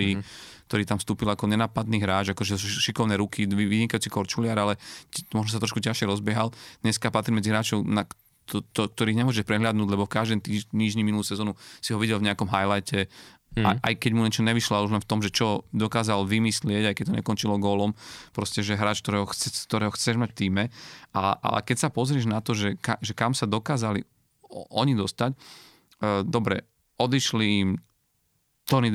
mm-hmm ktorý tam vstúpil ako nenápadný hráč, sú akože šikovné ruky, vynikajúci korčuliar, ale možno sa trošku ťažšie rozbiehal. Dneska patrí medzi hráčov, na to, to, ktorých nemôže prehľadnúť, lebo každý týždeň minulú sezónu si ho videl v nejakom highlighte. Hmm. A, aj, aj keď mu niečo nevyšlo, ale už len v tom, že čo dokázal vymyslieť, aj keď to nekončilo gólom, proste, že hráč, ktorého, chce, ktorého chceš mať v týme. A, a, keď sa pozrieš na to, že, ka, že kam sa dokázali oni dostať, uh, dobre, odišli im Tony